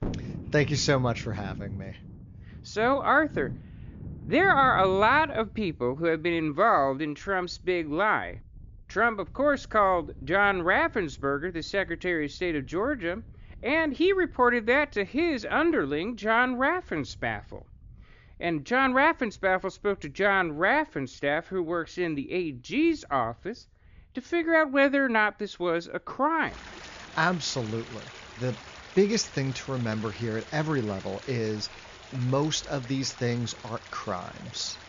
Thank you so much for having me. So, Arthur, there are a lot of people who have been involved in Trump's big lie. Trump, of course, called John Raffensburger, the Secretary of State of Georgia, and he reported that to his underling, John Raffenspaffel. And John Raffenspaffel spoke to John Raffenstaff, who works in the AG's office, to figure out whether or not this was a crime. Absolutely. The biggest thing to remember here at every level is most of these things are crimes.